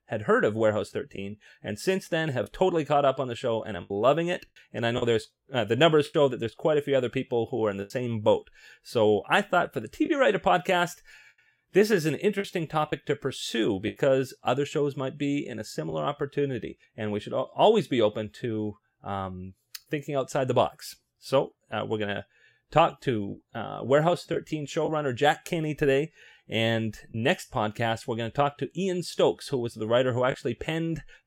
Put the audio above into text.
had heard of warehouse 13 and since then have totally caught up on the show and i'm loving it and i know there's uh, the numbers show that there's quite a few other people who are in the same boat so i thought for the tv writer podcast this is an interesting topic to pursue because other shows might be in a similar opportunity and we should always be open to um, Thinking outside the box. So uh, we're gonna talk to uh, Warehouse 13 showrunner Jack Kenny today. And next podcast we're gonna talk to Ian Stokes, who was the writer who actually penned